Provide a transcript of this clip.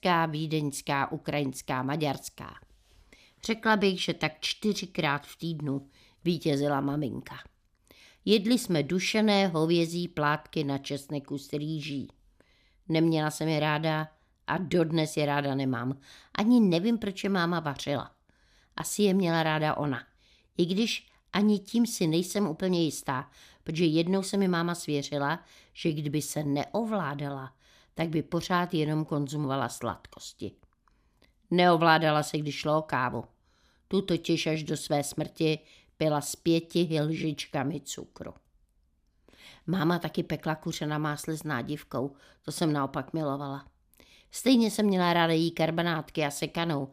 vídeňská, ukrajinská, maďarská. Řekla bych, že tak čtyřikrát v týdnu vítězila maminka. Jedli jsme dušené hovězí plátky na česneku s rýží. Neměla se mi ráda a dodnes je ráda nemám. Ani nevím, proč je máma vařila. Asi je měla ráda ona. I když ani tím si nejsem úplně jistá, protože jednou se mi máma svěřila, že kdyby se neovládala, tak by pořád jenom konzumovala sladkosti. Neovládala se, když šlo o kávu. Tu totiž až do své smrti byla s pěti hlžičkami cukru. Máma taky pekla kuře na másle s nádivkou, to jsem naopak milovala. Stejně jsem měla ráda její karbanátky a sekanou